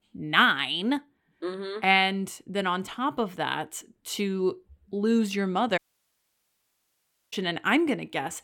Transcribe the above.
nine mm-hmm. and then on top of that to lose your mother institution and i'm going to guess